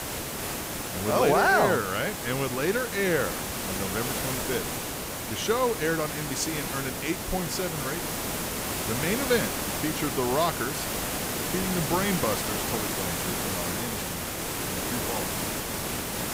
And with oh, later wow. air, right? And would later air on November twenty-fifth. The show aired on NBC and earned an 8.7 rating. The main event featured the Rockers defeating the Brain Busters, Tully Blanchard, and Arn Anderson, in a three falls match.